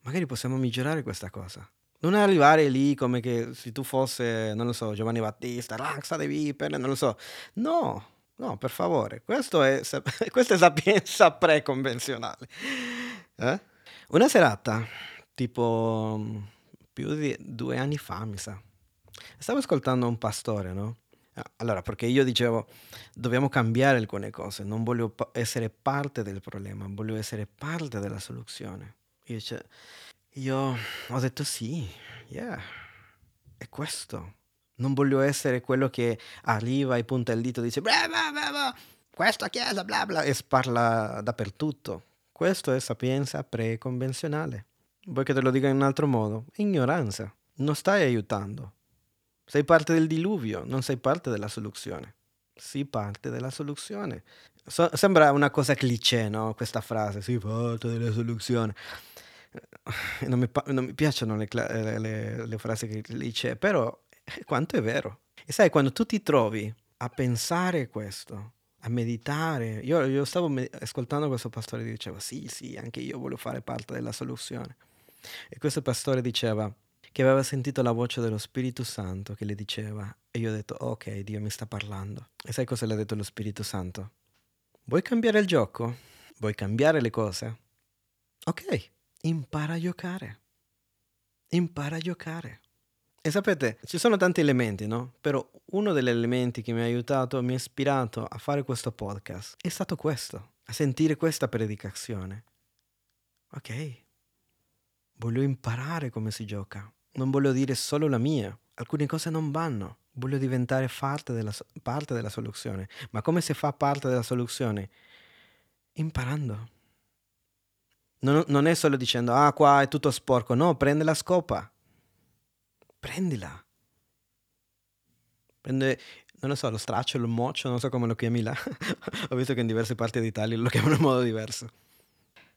magari possiamo migliorare questa cosa. Non arrivare lì come che se tu fossi, non lo so, Giovanni Battista, l'Axa de Vipere, non lo so. No, no, per favore. Questo è, questa è sapienza preconvenzionale. Eh? Una serata, tipo più di due anni fa, mi sa, stavo ascoltando un pastore, no? Allora, perché io dicevo, dobbiamo cambiare alcune cose, non voglio essere parte del problema, voglio essere parte della soluzione. Io dice. Io ho detto sì, yeah, è questo. Non voglio essere quello che arriva e punta il dito e dice, blah, blah, bla, bla, questa chiesa bla bla. E sparla dappertutto. Questo è sapienza preconvenzionale. Vuoi che te lo dica in un altro modo? Ignoranza. Non stai aiutando. Sei parte del diluvio, non sei parte della soluzione. Sì, parte della soluzione. So, sembra una cosa cliché, no? Questa frase. Sì, parte della soluzione. Non mi, non mi piacciono le, cla- le, le, le frasi che dice, però quanto è vero. E sai, quando tu ti trovi a pensare a questo, a meditare, io, io stavo me- ascoltando questo pastore che diceva: Sì, sì, anche io voglio fare parte della soluzione. E questo pastore diceva che aveva sentito la voce dello Spirito Santo che le diceva, e io ho detto: Ok, Dio mi sta parlando. E sai cosa le ha detto lo Spirito Santo? Vuoi cambiare il gioco? Vuoi cambiare le cose? Ok. Impara a giocare. Impara a giocare. E sapete, ci sono tanti elementi, no? Però uno degli elementi che mi ha aiutato, mi ha ispirato a fare questo podcast è stato questo, a sentire questa predicazione. Ok, voglio imparare come si gioca. Non voglio dire solo la mia. Alcune cose non vanno. Voglio diventare parte della, parte della soluzione. Ma come si fa parte della soluzione? Imparando. Non, non è solo dicendo, ah qua è tutto sporco, no, prende la scopa, prendila. Prende, non lo so, lo straccio, lo moccio, non so come lo chiami là. Ho visto che in diverse parti d'Italia lo chiamano in modo diverso.